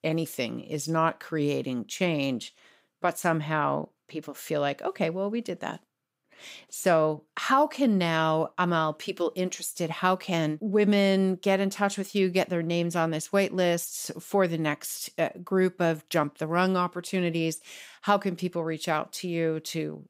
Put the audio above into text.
anything, is not creating change. But somehow, people feel like, okay, well, we did that. So, how can now amal people interested? how can women get in touch with you, get their names on this wait list for the next uh, group of jump the rung opportunities? How can people reach out to you to